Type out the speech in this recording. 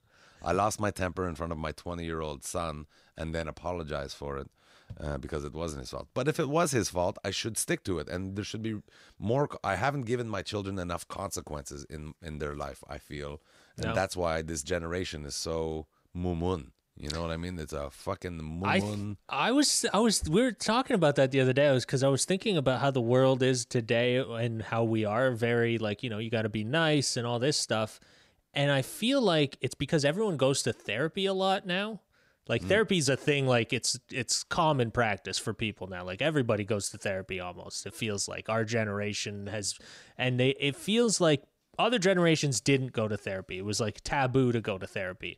I lost my temper in front of my twenty-year-old son and then apologized for it uh, because it wasn't his fault. But if it was his fault, I should stick to it. And there should be more. Co- I haven't given my children enough consequences in in their life. I feel, and no. that's why this generation is so moon. You know what I mean? It's a fucking mumun. I, th- I was. I was. We were talking about that the other day. It was because I was thinking about how the world is today and how we are very like you know you got to be nice and all this stuff and i feel like it's because everyone goes to therapy a lot now like mm. therapy is a thing like it's it's common practice for people now like everybody goes to therapy almost it feels like our generation has and they, it feels like other generations didn't go to therapy it was like taboo to go to therapy